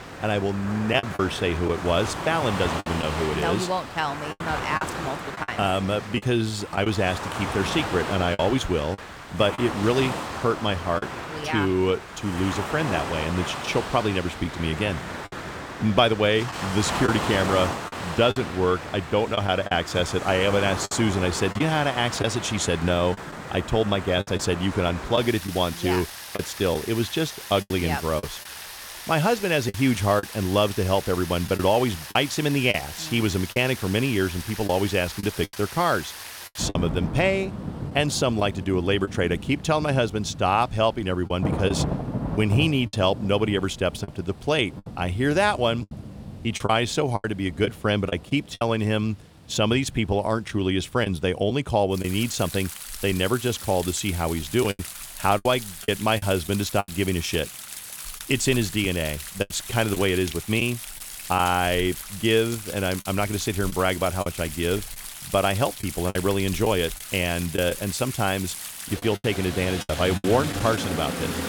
and I will never say who it was. Fallon doesn't even know who it no, is. No, you won't tell me, even though I've asked multiple times. Um because I was asked to keep their secret and I always will, but it really hurt my heart well, yeah. to uh, to lose a friend that way, and then she'll probably never speak to me again. And by the way, the security camera doesn't work. I don't know how to access it. I haven't asked Susan. I said, Do you know how to access it? She said, No. I told my guest, I said, You can unplug it if you want to. Yeah. But still, it was just ugly yep. and gross. My husband has a huge heart and loves to help everyone, but it always bites him in the ass. Mm-hmm. He was a mechanic for many years, and people always ask him to fix their cars. Some of them pay, and some like to do a labor trade. I keep telling my husband, Stop helping everyone because. When he needs help, nobody ever steps up to the plate. I hear that one. He tries so hard to be a good friend, but I keep telling him some of these people aren't truly his friends. They only call when they need something. They never just call to see how he's doing. How do I get my husband to stop giving a shit? It's in his DNA. That's kind of the way it is with me. I give, and I'm, I'm not going to sit here and brag about how much I give, but I help people, and I really enjoy it. And uh, and sometimes you feel taken advantage of. I warned Carson about this.